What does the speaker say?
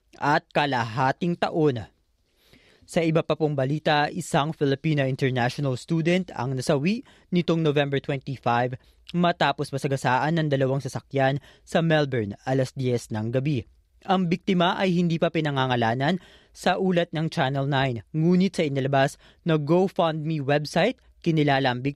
at kalahating taon. Sa iba pa pong balita, isang Filipina international student ang nasawi nitong November 25 matapos masagasaan ng dalawang sasakyan sa Melbourne alas 10 ng gabi. Ang biktima ay hindi pa pinangangalanan sa ulat ng Channel 9 ngunit sa inilabas na GoFundMe website, kinilala ang